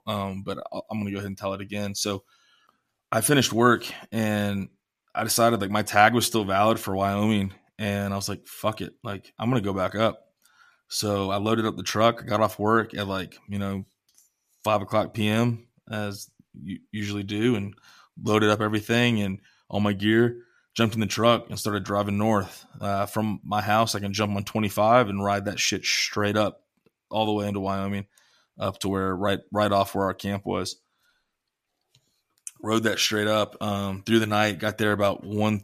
um, but I'm gonna go ahead and tell it again. So I finished work and I decided like my tag was still valid for Wyoming, and I was like, "Fuck it! Like I'm gonna go back up." So I loaded up the truck, got off work at like you know five o'clock p.m. as Usually do and loaded up everything and all my gear, jumped in the truck and started driving north uh, from my house. I can jump on twenty five and ride that shit straight up all the way into Wyoming, up to where right right off where our camp was. Rode that straight up um, through the night, got there about